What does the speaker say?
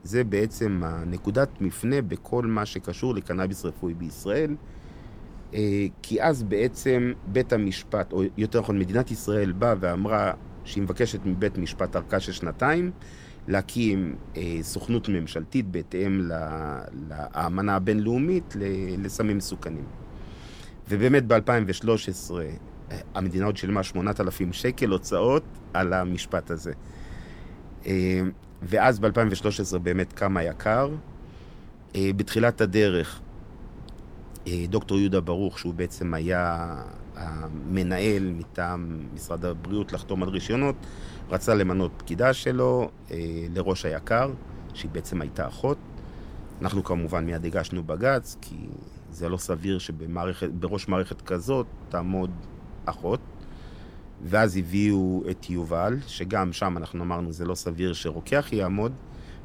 זה בעצם הנקודת מפנה בכל מה שקשור לקנאביס רפואי בישראל, כי אז בעצם בית המשפט, או יותר נכון מדינת ישראל באה ואמרה, שהיא מבקשת מבית משפט ארכה של שנתיים, להקים אה, סוכנות ממשלתית בהתאם לאמנה לה, הבינלאומית לסמים מסוכנים. ובאמת ב-2013, המדינה עוד שילמה 8,000 שקל הוצאות על המשפט הזה. אה, ואז ב-2013 באמת קמה יקר. אה, בתחילת הדרך, דוקטור יהודה ברוך, שהוא בעצם היה המנהל מטעם משרד הבריאות לחתום על רישיונות, רצה למנות פקידה שלו לראש היקר, שהיא בעצם הייתה אחות. אנחנו כמובן מיד הגשנו בג"ץ, כי זה לא סביר שבראש מערכת כזאת תעמוד אחות. ואז הביאו את יובל, שגם שם אנחנו אמרנו, זה לא סביר שרוקח יעמוד.